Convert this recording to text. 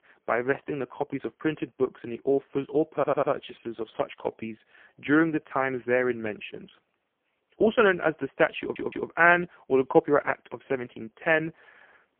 by vesting the copies of printed books in the authors or purchasers of such copies during the times therein mentioned also known as the statute of anne or the copyright act of 1710